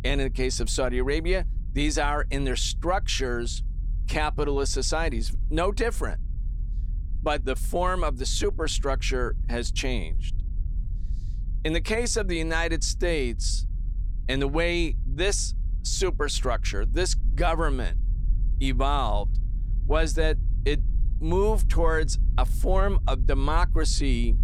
and in the case of Saudi Arabia, these are in their structures capitalist societies. No different, but the form of the superstructure has changed. In the case of the United States, and the way this superstructure, this government evolved, was that it moved towards a form of democracy